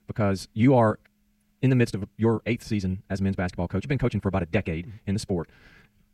Because you are in the midst of your eighth season as men's basketball coach, you've been coaching for about a decade mm-hmm. in the sport,